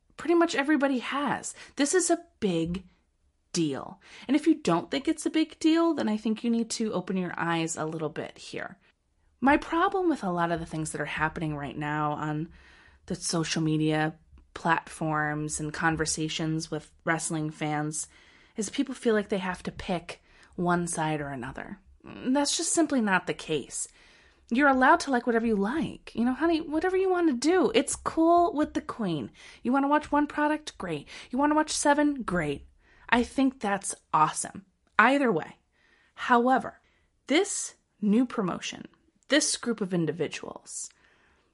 pretty much everybody has. This is a big deal. And if you don't think it's a big deal, then I think you need to open your eyes a little bit here. My problem with a lot of the things that are happening right now on the social media platforms and conversations with wrestling fans is people feel like they have to pick one side or another. And that's just simply not the case. You're allowed to like whatever you like. You know, honey, whatever you want to do, it's cool with the queen. You want to watch one product? Great. You want to watch seven? Great. I think that's awesome. Either way. However, this new promotion, this group of individuals,